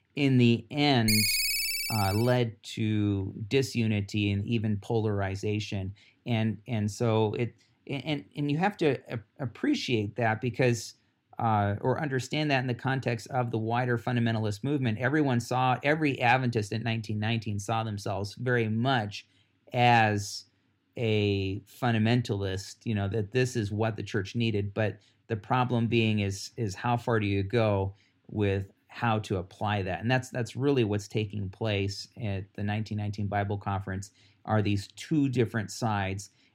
in the end. Uh, led to disunity and even polarization and, and so it and and you have to appreciate that because uh or understand that in the context of the wider fundamentalist movement everyone saw every adventist in 1919 saw themselves very much as a fundamentalist you know that this is what the church needed but the problem being is is how far do you go with how to apply that. And that's that's really what's taking place at the 1919 Bible conference are these two different sides